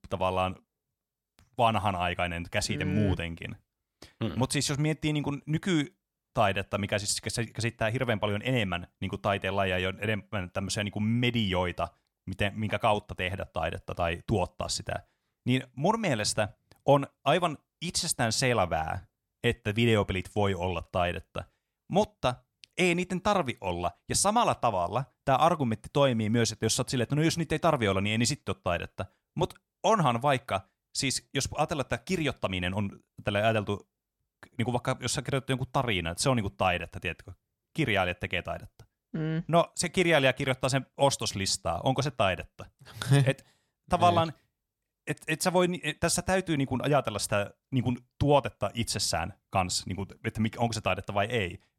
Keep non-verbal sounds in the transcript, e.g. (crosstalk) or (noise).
tavallaan, vanhanaikainen käsite hmm. muutenkin. Hmm. Mutta siis jos miettii niin nykytaidetta, mikä siis käsittää hirveän paljon enemmän niin lajia ja enemmän tämmöisiä niin medioita, minkä kautta tehdä taidetta tai tuottaa sitä, niin mun mielestä on aivan itsestään selvää, että videopelit voi olla taidetta, mutta ei niiden tarvi olla. Ja samalla tavalla tämä argumentti toimii myös, että jos sä oot silleen, että no jos niitä ei tarvi olla, niin ei nii sitten ole taidetta. Mutta onhan vaikka Siis, jos ajatellaan, että kirjoittaminen on tällä ajateltu, niin kuin vaikka jos sä kirjoitat jonkun tarina, että se on niin kuin taidetta, kirjailija tekee taidetta. Mm. No se kirjailija kirjoittaa sen ostoslistaa, onko se taidetta? (laughs) et, tavallaan, et, et voi, et, tässä täytyy niin kuin ajatella sitä niin kuin tuotetta itsessään kans, niin että onko se taidetta vai ei.